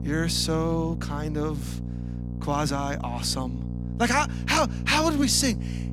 you're so kind of quasi awesome like how how how would we sing